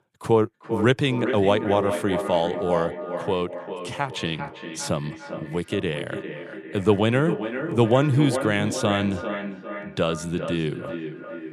quote ripping a whitewater freefall or quote catching some wicked air the winner the one whose grandson does the do